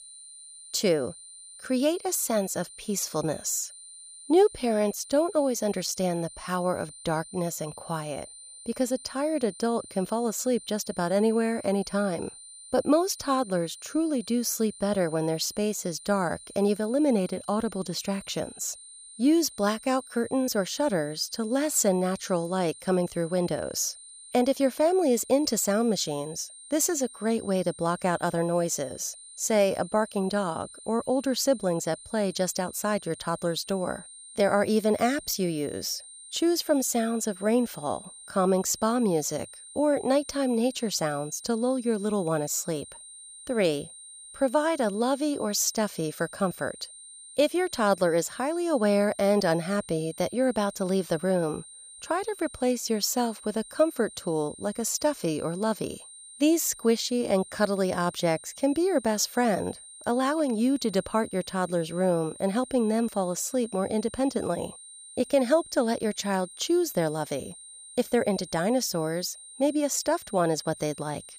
2. Create a sense of peacefulness. New parents don't always understand the power of darkness and quiet because a tired adult can fall asleep just about anywhere, anytime. But most toddlers truly do sleep better when their space is dark and you've eliminated audible distractions. Use blackout curtains or shutters to lessen natural light coming through windows. And if your family is into sound machines, this is a great way to block out other noises. Say a barking dog or older siblings at play just outside your toddler's door. There are even apps you use. Choose from sounds of rainfall, calming spa music, or nighttime nature sounds to lull your little one asleep. 3. Provide a lovey or stuffy for comfort. If your toddler is highly aware and unhappy that you're about to leave the room, try to replace yourself with a comfort tool like a stuffy or lovey. These squishy and cuddly objects can be your best friend, allowing you to depart your toddler's room and helping them fall asleep more independently. It can help to let your child choose their lovey. If they're into dinosaurs, maybe a stuffed one is what they'd like.